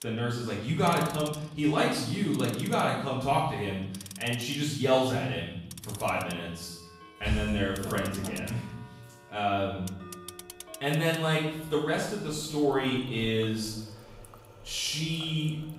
the nurse is like you got to come he likes you like you got to come talk to him and she just yells at him for 5 minutes and then they're friends again. Um, and then like the rest of the story is she